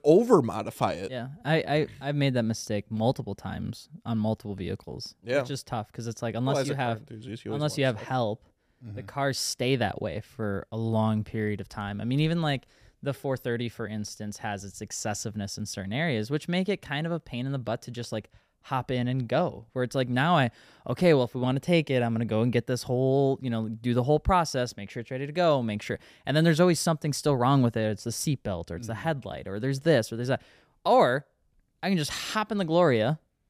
over modify it yeah I, I i've made that mistake multiple times on multiple vehicles Yeah. just tough because it's like unless, you, it have, you, unless you have unless you have help mm-hmm. the cars stay that way for a long period of time i mean even like the 430, for instance, has its excessiveness in certain areas, which make it kind of a pain in the butt to just like hop in and go. Where it's like, now I, okay, well, if we want to take it, I'm gonna go and get this whole, you know, do the whole process, make sure it's ready to go, make sure. And then there's always something still wrong with it. It's the seat belt, or it's the headlight, or there's this, or there's that. Or I can just hop in the Gloria,